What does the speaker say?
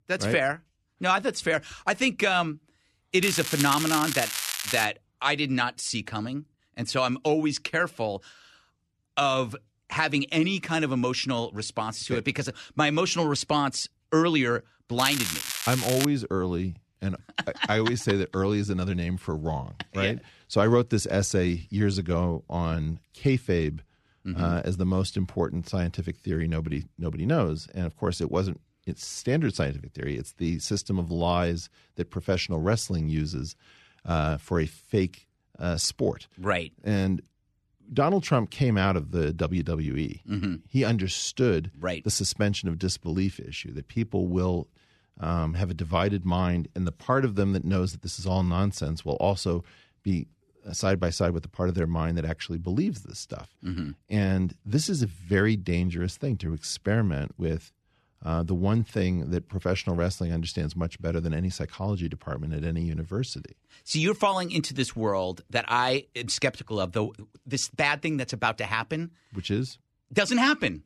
That's right? fair. No, that's fair. I think um it is a phenomenon that that. I did not see coming, and so I'm always careful of having any kind of emotional response to okay. it because my emotional response earlier blinded me. I'm always early, and I, I always say that early is another name for wrong. Right. Yeah. So I wrote this essay years ago on kayfabe mm-hmm. uh, as the most important scientific theory nobody nobody knows, and of course it wasn't. It's standard scientific theory. It's the system of lies that professional wrestling uses. Uh, for a fake uh, sport. Right. And Donald Trump came out of the WWE. Mm-hmm. He understood right. the suspension of disbelief issue that people will um, have a divided mind, and the part of them that knows that this is all nonsense will also be side by side with the part of their mind that actually believes this stuff. Mm-hmm. And this is a very dangerous thing to experiment with. Uh, the one thing that professional wrestling understands much better than any psychology department at any university so you 're falling into this world that I am skeptical of though this bad thing that 's about to happen which is doesn 't happen